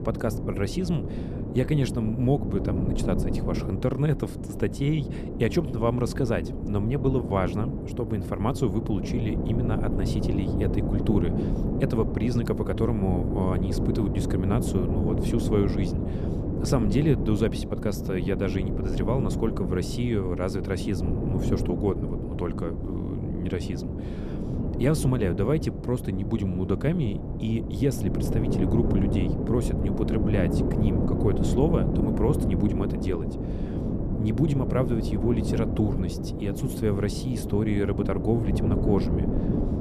подкаст про расизм, я, конечно, мог бы там начитаться этих ваших интернетов, статей и о чем-то вам рассказать, но мне было важно, чтобы информацию вы получили именно от носителей этой культуры, этого признака, по которому они испытывают дискриминацию ну вот всю свою жизнь. На самом деле, до записи подкаста я даже и не подозревал, насколько в России развит расизм. Ну, все что угодно, вот, но ну, только не расизм. Я вас умоляю, давайте просто не будем мудаками, и если представители группы людей просят не употреблять к ним какое-то слово, то мы просто не будем это делать. Не будем оправдывать его литературность и отсутствие в России истории работорговли темнокожими.